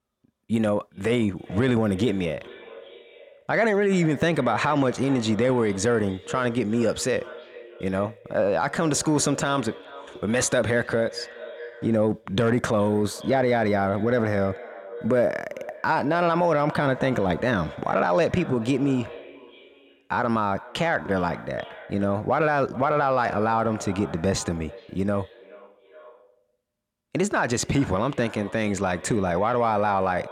you know they really want to get me at? Like I didn't really even think about how much energy they were exerting trying to get me upset. You know, uh, I come to school sometimes with messed up haircuts. You know, dirty clothes, yada, yada, yada, whatever the hell. But I, now that I'm older, I'm kind of thinking, like, damn, why did I let people get me out of my character like that? You know, why did I, why did I like allow them to get the best of me? You know? And it's not just people. I'm thinking things like, too, like, why do I allow, like,